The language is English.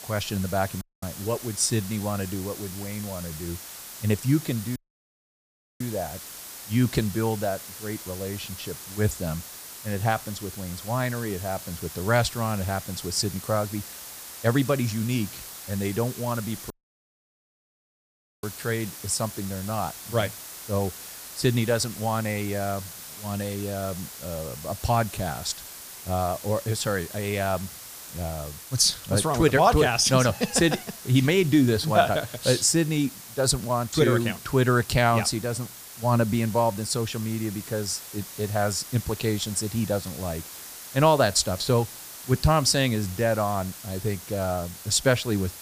question in the back of your mind What would Sydney want to do? What would Wayne want to do? And if you can do that, you can build that great relationship with them. And it happens with Wayne's Winery, it happens with the restaurant, it happens with Sidney Crosby. Everybody's unique and they don't want to be portrayed as something they're not. Right. Know? So Sydney doesn't want a, uh, want a, um, uh, a podcast. Uh, or, sorry, a... Um, uh, what's what's a wrong Twitter, with the podcast? Twi- no, no. Sidney, he may do this one time. But Sidney doesn't want Twitter to, account. Twitter accounts. Yeah. He doesn't want to be involved in social media because it, it has implications that he doesn't like. And all that stuff. So what Tom's saying is dead on, I think, uh, especially with